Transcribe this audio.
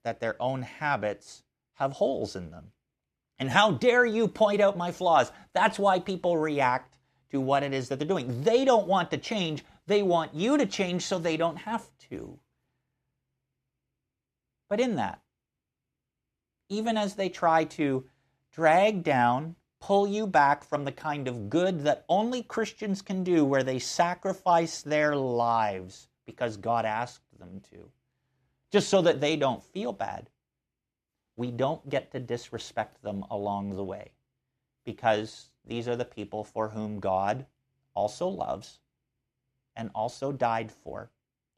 that their own habits have holes in them. And how dare you point out my flaws? That's why people react to what it is that they're doing. They don't want to change, they want you to change so they don't have to. But in that, even as they try to drag down, Pull you back from the kind of good that only Christians can do where they sacrifice their lives because God asked them to, just so that they don't feel bad. We don't get to disrespect them along the way because these are the people for whom God also loves and also died for